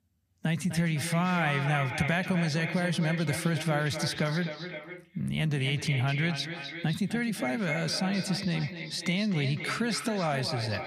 now tobacco mosaic virus remember the first virus discovered in the end of the 1800s 1935 a scientist named stanley he crystallizes it